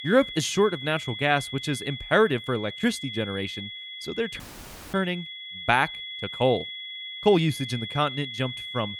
Europe is short of natural gas, which is imperative for electricity generation, so they're turning back to coal. Coal usage in the continent jumped from